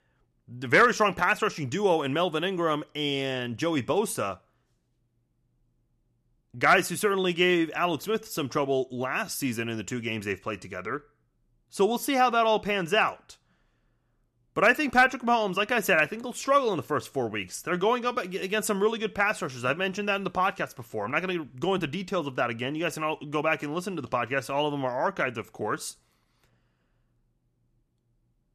the very strong pass rushing duo in Melvin Ingram and Joey Bosa. Guys who certainly gave Alex Smith some trouble last season in the two games they've played together. So we'll see how that all pans out. But I think Patrick Mahomes, like I said, I think they'll struggle in the first four weeks. They're going up against some really good pass rushers. I've mentioned that in the podcast before. I'm not going to go into details of that again. You guys can all go back and listen to the podcast. All of them are archived, of course.